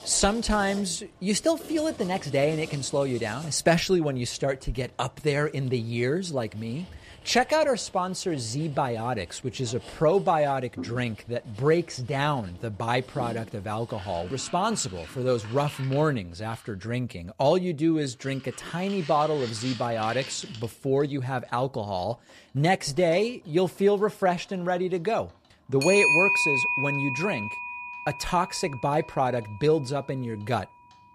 Sometimes you still feel it the next day and it can slow you down, especially when you start to get up there in the years like me. Check out our sponsor ZBiotics, which is a probiotic drink that breaks down the byproduct of alcohol responsible for those rough mornings after drinking. All you do is drink a tiny bottle of ZBiotics before you have alcohol. Next day, you'll feel refreshed and ready to go. The way it works is when you drink, a toxic byproduct builds up in your gut,